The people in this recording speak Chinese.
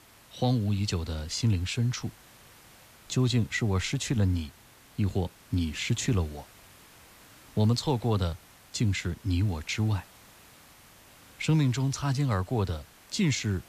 荒芜已久的心灵深处。究竟是我失去了你，亦或你失去了我？我们错过的，竟是你我之外。生命中擦肩而过的，尽是